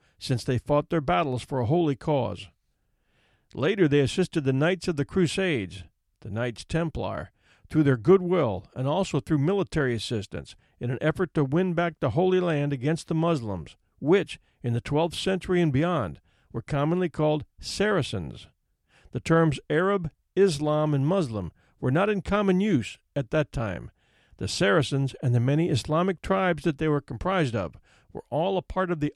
since they fought their battles for a holy cause. Later, they assisted the knights of the Crusades, the Knights Templar through their goodwill and also through military assistance in an effort to win back the holy land against the muslims which in the 12th century and beyond were commonly called saracens the terms arab islam and muslim were not in common use at that time the saracens and the many islamic tribes that they were comprised of were all a part of the